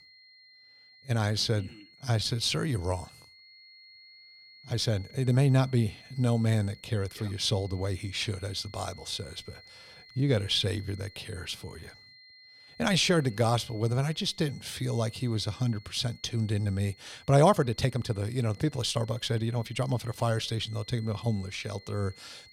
And I said, I said, Sir, you're wrong. I said, there may not be no man that careth for yeah. your soul the way he should, as the Bible says, but you got a savior that cares for you. And I shared the gospel with him, and I just didn't feel like he was 100% tuned in to me. But I offered to take him to the, you know, the people at Starbucks said, you know, if you drop him off at a fire station, they'll take him to a homeless shelter.